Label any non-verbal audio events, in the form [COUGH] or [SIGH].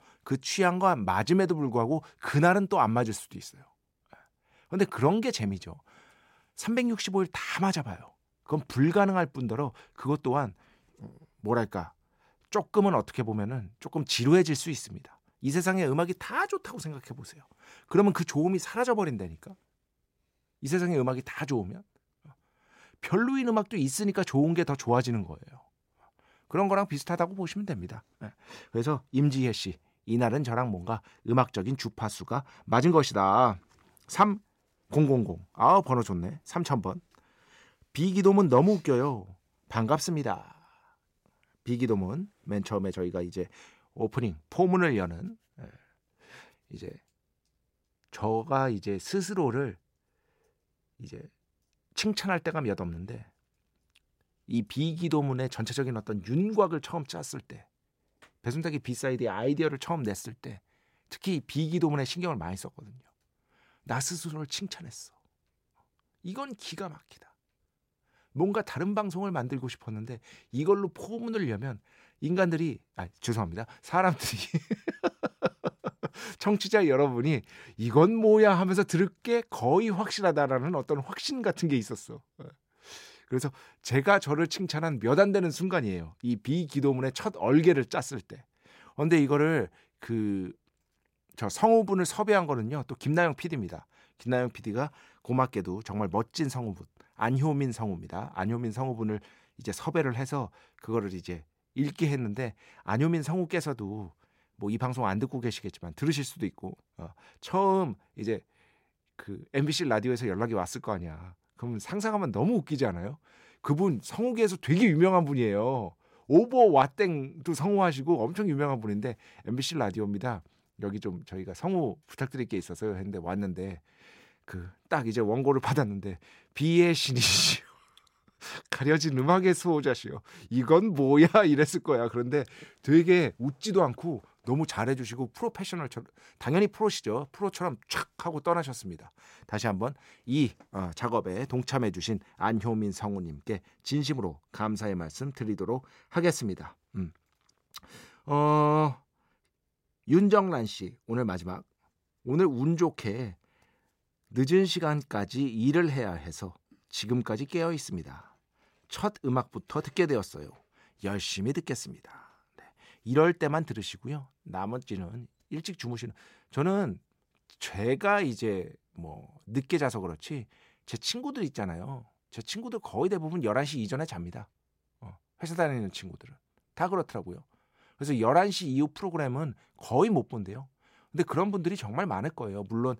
그 취향과 맞음에도 불구하고 그날은 또안 맞을 수도 있어요. 근데 그런 게 재미죠. 365일 다 맞아봐요. 그건 불가능할 뿐더러 그것 또한 뭐랄까 조금은 어떻게 보면은 조금 지루해질 수 있습니다. 이 세상의 음악이 다 좋다고 생각해 보세요. 그러면 그좋음이 사라져 버린다니까. 이 세상의 음악이 다 좋으면 별로인 음악도 있으니까 좋은 게더 좋아지는 거예요. 그런 거랑 비슷하다고 보시면 됩니다. 그래서 임지혜 씨 이날은 저랑 뭔가 음악적인 주파수가 맞은 것이다. 3. 000. 아 번호 좋네. 3000번. 비기도문 너무 웃겨요. 반갑습니다. 비기도문. 맨 처음에 저희가 이제 오프닝, 포문을 여는. 이제, 저가 이제 스스로를 이제 칭찬할 때가 몇 없는데, 이 비기도문의 전체적인 어떤 윤곽을 처음 짰을 때, 배승탁이 비사이드의 아이디어를 처음 냈을 때, 특히 비기도문에 신경을 많이 썼거든요. 나 스스로를 칭찬했어. 이건 기가 막히다. 뭔가 다른 방송을 만들고 싶었는데 이걸로 포문을 열면 인간들이, 아, 죄송합니다. 사람들이. [LAUGHS] 청취자 여러분이 이건 뭐야 하면서 들을 게 거의 확실하다라는 어떤 확신 같은 게 있었어. 그래서 제가 저를 칭찬한 몇안 되는 순간이에요. 이 비기도문의 첫 얼개를 짰을 때. 근데 이거를 그, 저 성우분을 섭외한 거는요, 또 김나영 PD입니다. 김나영 PD가 고맙게도 정말 멋진 성우분, 안효민 성우입니다. 안효민 성우분을 이제 섭외를 해서 그거를 이제 읽게 했는데, 안효민 성우께서도 뭐이 방송 안 듣고 계시겠지만, 들으실 수도 있고, 어, 처음 이제 그 MBC 라디오에서 연락이 왔을 거 아니야. 그럼 상상하면 너무 웃기지 않아요? 그분 성우계에서 되게 유명한 분이에요. 오버 왓땡도 성우하시고 엄청 유명한 분인데, MBC 라디오입니다. 여기 좀 저희가 성우 부탁드릴 게 있어서 했는데 왔는데 그딱 이제 원고를 받았는데 비의 신이시요 가려진 음악의 소자시요 이건 뭐야 이랬을 거야 그런데 되게 웃지도 않고 너무 잘해주시고 프로페셔널 럼 당연히 프로시죠 프로처럼 착 하고 떠나셨습니다 다시 한번 이 작업에 동참해주신 안효민 성우님께 진심으로 감사의 말씀 드리도록 하겠습니다. 음 어. 윤정란 씨, 오늘 마지막. 오늘 운 좋게 늦은 시간까지 일을 해야 해서 지금까지 깨어 있습니다. 첫 음악부터 듣게 되었어요. 열심히 듣겠습니다. 네, 이럴 때만 들으시고요. 나머지는 일찍 주무시는. 저는 제가 이제 뭐 늦게 자서 그렇지 제 친구들 있잖아요. 제 친구들 거의 대부분 11시 이전에 잡니다. 어, 회사 다니는 친구들은. 다 그렇더라고요. 그래서 11시 이후 프로그램은 거의 못 본대요. 근데 그런 분들이 정말 많을 거예요. 물론